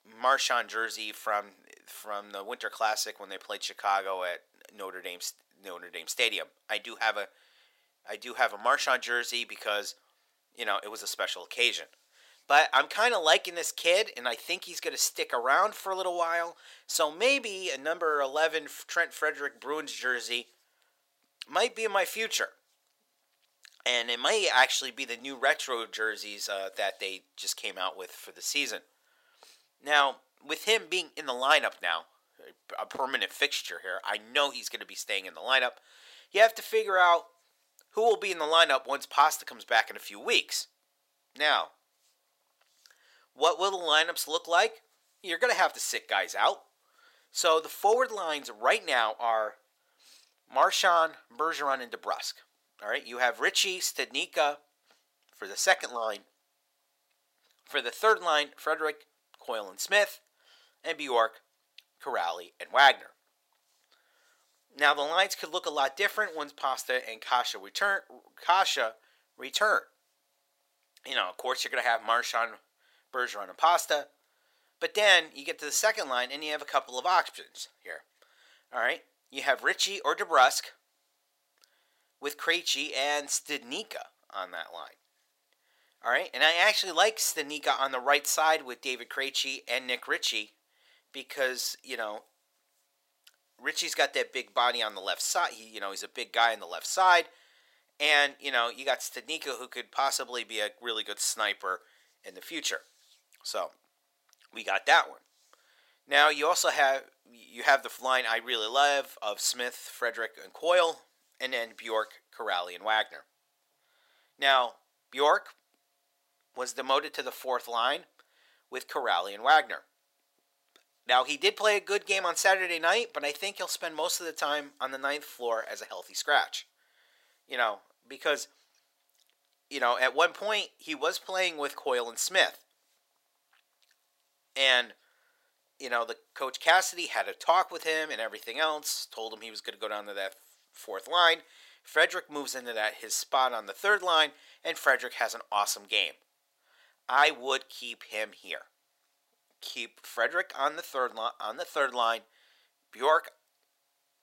Marshawn jersey from from the Winter Classic when they played Chicago at Notre Dame Notre Dame Stadium. I do have a I do have a Marshawn jersey because you know it was a special occasion. But I'm kind of liking this kid, and I think he's going to stick around for a little while. So maybe a number eleven Trent Frederick Bruins jersey might be in my future, and it might actually be the new retro jerseys uh, that they just came out with for the season. Now, with him being in the lineup now, a permanent fixture here, I know he's going to be staying in the lineup. You have to figure out who will be in the lineup once Pasta comes back in a few weeks. Now. What will the lineups look like? You're gonna have to sit guys out. So the forward lines right now are Marshawn, Bergeron, and Debrusque. All right, you have Richie, Stednica for the second line. For the third line, Frederick, Coyle, and Smith, and Bjork, Corrali, and Wagner. Now the lines could look a lot different once Pasta and Kasha return Kasha return. You know, of course you're gonna have Marshawn on a pasta but then you get to the second line and you have a couple of options here all right you have Richie or debrusk with Krejci and Stnika on that line all right and I actually like Stenika on the right side with David Krejci and Nick Ritchie because you know Richie's got that big body on the left side he you know he's a big guy on the left side and you know you got Stnika who could possibly be a really good sniper in the future so we got that one now you also have you have the line i really love of smith frederick and coyle and then bjork Corrali, and wagner now bjork was demoted to the fourth line with Corrali and wagner now he did play a good game on saturday night but i think he'll spend most of the time on the ninth floor as a healthy scratch you know because you know at one point he was playing with coyle and smith and you know the coach Cassidy had a talk with him and everything else. Told him he was going to go down to that fourth line. Frederick moves into that his spot on the third line, and Frederick has an awesome game. I would keep him here, keep Frederick on the third line on the third line. Bjork